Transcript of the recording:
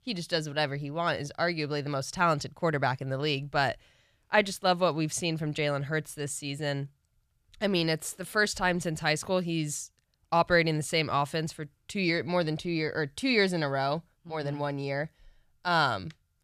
he just does whatever he wants. Is arguably the most talented quarterback in the league. But I just love what we've seen from Jalen Hurts this season. I mean, it's the first time since high school he's operating the same offense for two years, more than two years or two years in a row, more than one year. Um,